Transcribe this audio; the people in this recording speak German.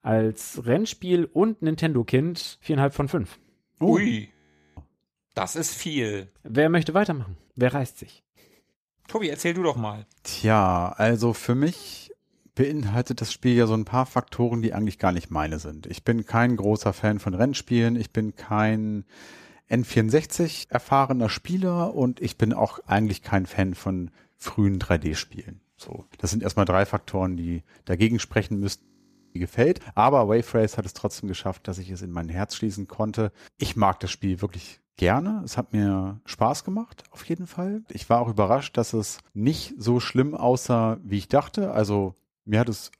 als Rennspiel und Nintendo Kind viereinhalb von fünf. Ui, das ist viel. Wer möchte weitermachen? Wer reißt sich? Tobi, erzähl du doch mal. Tja, also für mich beinhaltet das Spiel ja so ein paar Faktoren, die eigentlich gar nicht meine sind. Ich bin kein großer Fan von Rennspielen. Ich bin kein N64 erfahrener Spieler und ich bin auch eigentlich kein Fan von frühen 3D-Spielen. So. Das sind erstmal drei Faktoren, die dagegen sprechen müssten, Spiel gefällt. Aber Wave Race hat es trotzdem geschafft, dass ich es in mein Herz schließen konnte. Ich mag das Spiel wirklich gerne. Es hat mir Spaß gemacht, auf jeden Fall. Ich war auch überrascht, dass es nicht so schlimm aussah, wie ich dachte. Also mir hat es